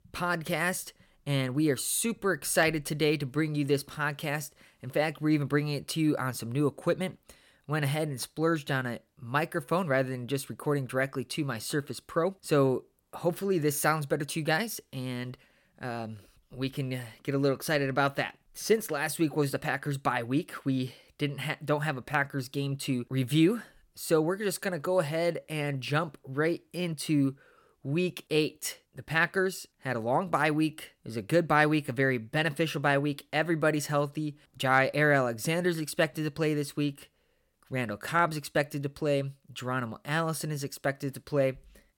podcast and we are super excited today to bring you this podcast in fact we're even bringing it to you on some new equipment went ahead and splurged on a microphone rather than just recording directly to my surface pro so hopefully this sounds better to you guys and um, we can get a little excited about that since last week was the packers bye week we didn't ha- don't have a packers game to review so we're just gonna go ahead and jump right into Week eight. The Packers had a long bye week. It was a good bye week, a very beneficial bye week. Everybody's healthy. Jai Air Alexander is expected to play this week. Randall Cobb's expected to play. Geronimo Allison is expected to play.